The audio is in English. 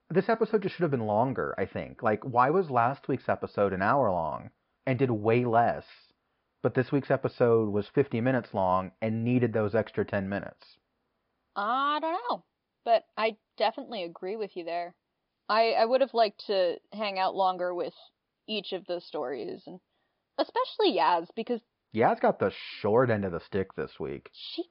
This episode just should have been longer, I think. Like, why was last week's episode an hour long and did way less, but this week's episode was fifty minutes long and needed those extra ten minutes? I dunno. But I definitely agree with you there i i would have liked to hang out longer with each of the stories and especially yaz because yaz got the short end of the stick this week she